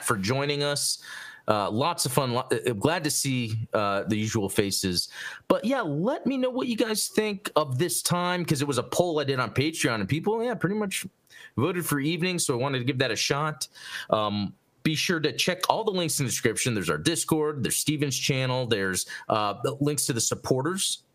for joining us. Uh, lots of fun. Lo- glad to see uh, the usual faces. But yeah, let me know what you guys think of this time because it was a poll I did on Patreon and people, yeah, pretty much voted for evening. So I wanted to give that a shot. Um, be sure to check all the links in the description. There's our Discord, there's Steven's channel, there's uh, links to the supporters